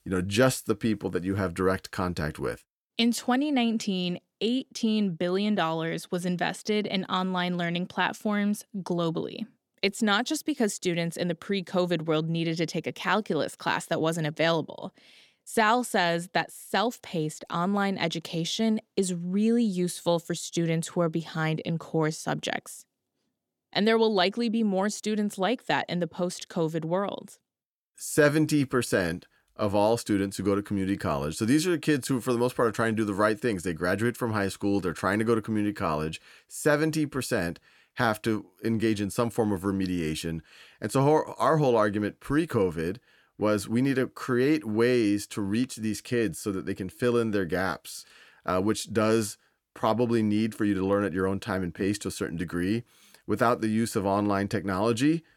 you know just the people that you have direct contact with. In 2019, 18 billion dollars was invested in online learning platforms globally. It's not just because students in the pre COVID world needed to take a calculus class that wasn't available. Sal says that self paced online education is really useful for students who are behind in core subjects. And there will likely be more students like that in the post COVID world. 70% of all students who go to community college. So these are the kids who, for the most part, are trying to do the right things. They graduate from high school, they're trying to go to community college. 70%. Have to engage in some form of remediation. And so, ho- our whole argument pre COVID was we need to create ways to reach these kids so that they can fill in their gaps, uh, which does probably need for you to learn at your own time and pace to a certain degree. Without the use of online technology,